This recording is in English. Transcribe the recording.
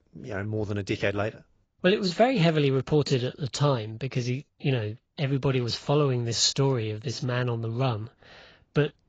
you know more than a decade later. Well, it was very heavily reported at the time because he, you know, everybody was following this story of this man on the run. But